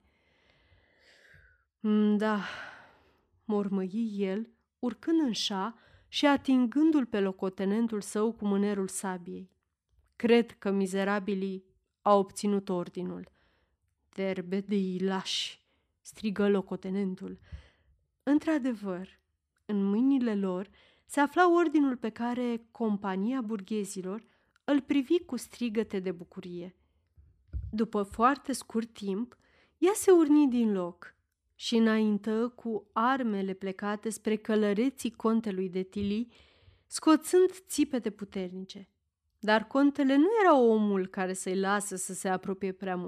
Da, mormăi el, urcând în șa și atingându-l pe locotenentul său cu mânerul sabiei. Cred că mizerabilii au obținut ordinul. Terbe de ilași! strigă locotenentul. Într-adevăr, în mâinile lor se afla ordinul pe care compania burghezilor îl privi cu strigăte de bucurie. După foarte scurt timp, ea se urni din loc și înaintă cu armele plecate spre călăreții contelui de Tili, scoțând țipete puternice dar contele nu era omul care să-i lasă să se apropie prea